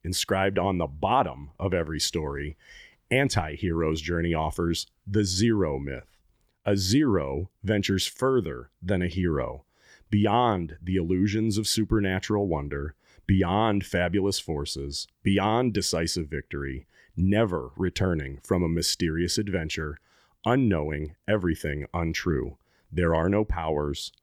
inscribed on the bottom of every story, Anti Hero's Journey offers the zero myth. A zero ventures further than a hero. Beyond the illusions of supernatural wonder, beyond fabulous forces, beyond decisive victory, never returning from a mysterious adventure, unknowing everything untrue. There are no powers,